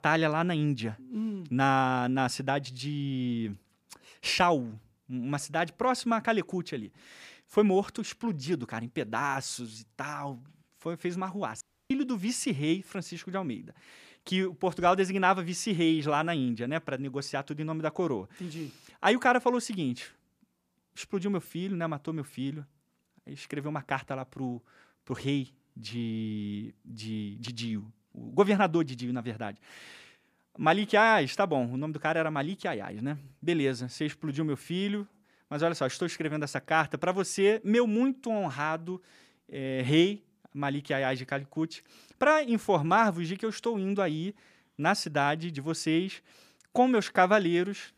lá na Índia, hum. na, na cidade de Chau, uma cidade próxima a Calicute ali. Foi morto, explodido, cara, em pedaços e tal. foi Fez uma arruaça. Filho do vice-rei Francisco de Almeida, que o Portugal designava vice-reis lá na Índia, né, pra negociar tudo em nome da coroa. Entendi. Aí o cara falou o seguinte: explodiu meu filho, né, matou meu filho. Aí escreveu uma carta lá pro, pro rei de, de, de Dio governador de, dia, na verdade. Aias, tá bom, o nome do cara era Aias, né? Beleza, você explodiu meu filho, mas olha só, estou escrevendo essa carta para você, meu muito honrado é, Rei rei Malikhaiais de Calicut, para informar-vos de que eu estou indo aí na cidade de vocês com meus cavaleiros